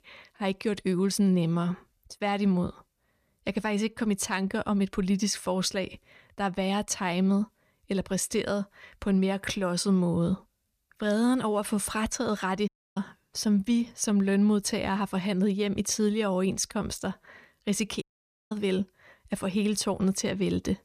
har ikke gjort øvelsen nemmere. Tværtimod. Jeg kan faktisk ikke komme i tanke om et politisk forslag, der er værre timet eller præsteret på en mere klodset måde. Brederen over at få rettigheder, som vi som lønmodtagere har forhandlet hjem i tidligere overenskomster, risikerer meget vel at få hele tårnet til at vælte.